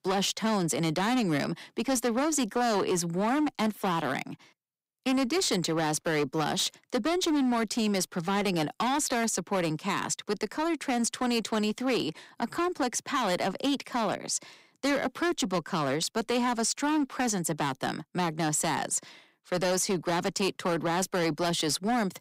blush tones in a dining room because the rosy glow is warm and flattering. In addition to Raspberry Blush, the Benjamin Moore team is providing an all star supporting cast with the Color Trends 2023, a complex palette of eight colors. They're approachable colors, but they have a strong presence about them, Magno says. For those who gravitate toward Raspberry Blush's warmth